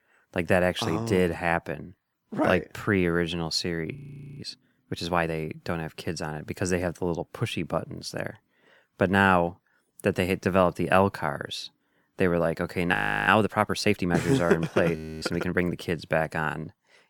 Like that actually um, did happen. Right. like pre original series. Which is why they don't have kids on it, because they have the little pushy buttons there. But now that they had developed the l cars they were like okay now the proper safety measures are in place and we can bring the kids back on